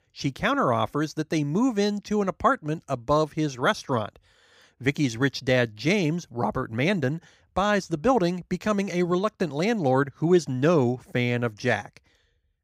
She counteroffers that they move into an apartment above his restaurant. Vicky's rich dad, James, Robert Mandon, buys the building, becoming a reluctant landlord who is no fan of Jack.